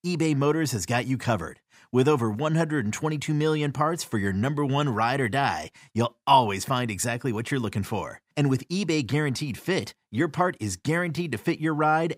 eBay Motors has got you covered. With over 122 million parts for your number one ride or die, you'll always find exactly what you're looking for. And with eBay Guaranteed Fit, your part is guaranteed to fit your ride